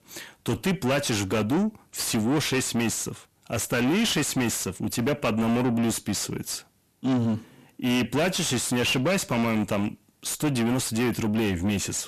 то ты платишь в году всего 6 месяцев. Остальные 6 месяцев у тебя по одному рублю списывается. И плачешь, если не ошибаюсь, по-моему, там 199 рублей в месяц,